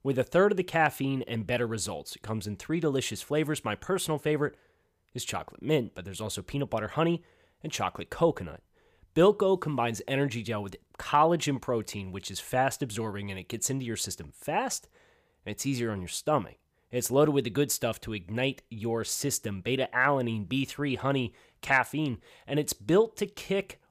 with a third of the caffeine and better results. It comes in three delicious flavors. My personal favorite is chocolate mint, but there's also peanut butter honey and chocolate coconut. BiltGo combines energy gel with collagen protein, which is fast absorbing and it gets into your system fast and it's easier on your stomach. It's loaded with the good stuff to ignite your system beta alanine, B3, honey, caffeine, and it's built to kick